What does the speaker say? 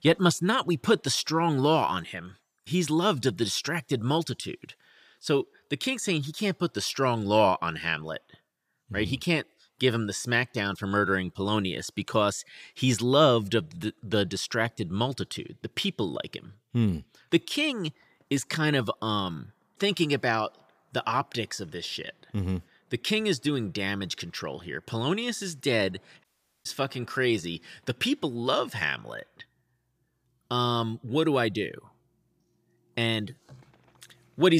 yet must not we put the strong law on him he's loved of the distracted multitude so the king's saying he can't put the strong law on hamlet right mm-hmm. he can't give him the smackdown for murdering polonius because he's loved of the, the distracted multitude the people like him mm-hmm. the king is kind of um thinking about the optics of this shit mm-hmm. The king is doing damage control here. Polonius is dead. is fucking crazy. The people love Hamlet. Um, what do I do? And what